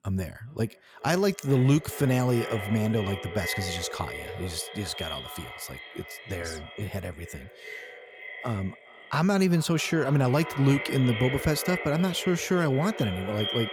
I'm there. Like I liked the Luke finale of Mando like the best because it just caught you. He just, he just got all the feels. Like it's there. Yes. It had everything. Um, I'm not even so sure. I mean, I liked Luke in the Boba Fett stuff, but I'm not so sure I want that anymore. Like,